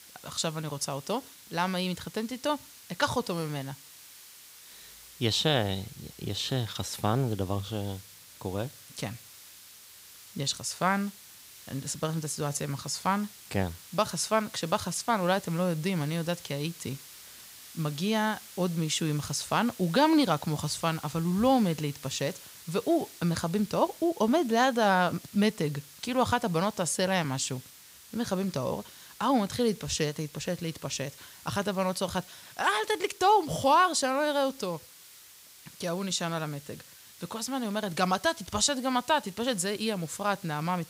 עכשיו אני רוצה אותו, למה היא מתחתנת איתו? אקח אותו ממנה. יש חשפן, זה דבר שקורה? כן. יש חשפן. אני אספר לכם את הסיטואציה עם החשפן. כן. בחשפן, כשבא חשפן, אולי אתם לא יודעים, אני יודעת כי הייתי. מגיע עוד מישהו עם חשפן, הוא גם נראה כמו חשפן, אבל הוא לא עומד להתפשט, והוא, הם מכבים את האור, הוא עומד ליד המתג, כאילו אחת הבנות תעשה להם משהו. הם מכבים את האור, אה, הוא מתחיל להתפשט, להתפשט, להתפשט. אחת הבנות צורחת, אה, אל תדליק טוב, הוא מכוער, שאני לא אראה אותו. כי ההוא נשען על המתג. וכל הזמן היא אומרת, גם אתה תתפשט, גם אתה תתפשט. זה היא המופרעת, נעמה